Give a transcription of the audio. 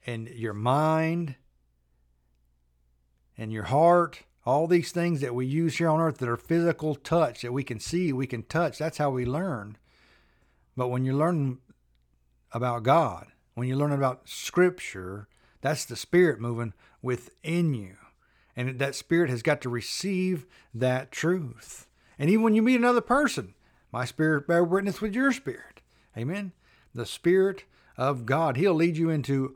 and your mind and your heart, all these things that we use here on earth that are physical touch that we can see, we can touch, that's how we learn. But when you learn about God when you learn about scripture, that's the spirit moving within you. And that spirit has got to receive that truth. And even when you meet another person, my spirit bear witness with your spirit. Amen. The spirit of God, he'll lead you into